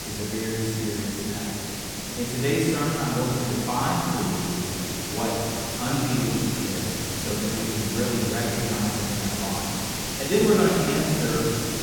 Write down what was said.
is a very serious matter in today's sermon i'm going to define for you what Unbelief is so that we can really recognize it in our life. And then we're going to answer